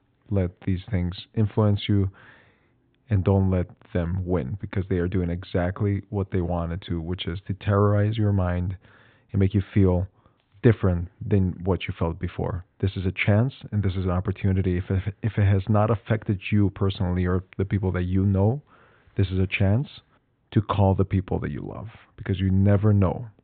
let these things influence you and don't let them win because they are doing exactly what they wanted to which is to terrorize your mind and make you feel Different than what you felt before. This is a chance and this is an opportunity. If it, if it has not affected you personally or the people that you know, this is a chance to call the people that you love because you never know